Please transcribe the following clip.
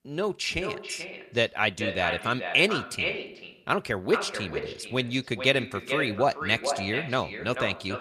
No chance that I do that. If I'm any team, I don't care which team it is, when you could get him for free, what, next year? No, no thank you.